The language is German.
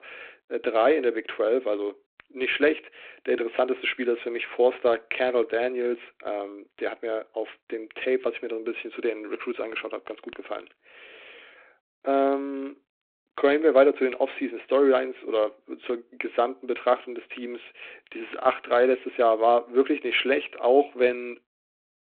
3 äh, in der Big 12, also nicht schlecht. Der interessanteste Spieler ist für mich Forster, Kendall Daniels. Ähm, der hat mir auf dem Tape, was ich mir da ein bisschen zu den Recruits angeschaut habe, ganz gut gefallen. Ähm, kommen wir weiter zu den Offseason Storylines oder zur gesamten Betrachtung des Teams dieses 8-3 letztes Jahr war wirklich nicht schlecht auch wenn